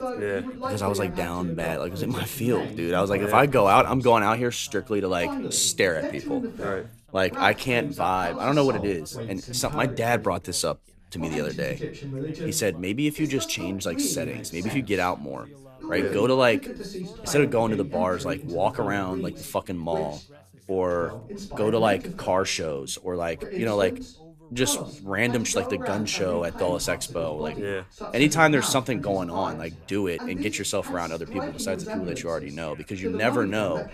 Yeah. Because I was like down bad. Like I was in my fields, dude. I was like, yeah. if I go out, I'm going out here strictly to like stare at people. Right. Like I can't vibe. I don't know what it is. And some my dad brought this up to me the other day. He said, Maybe if you just change like settings, maybe if you get out more, right? Yeah. Go to like instead of going to the bars, like walk around like the fucking mall or Go to like car shows or like you know like just random sh- like the gun show at Dulles Expo like yeah anytime there's something going on like do it and get yourself around other people besides the people that you already know because you never know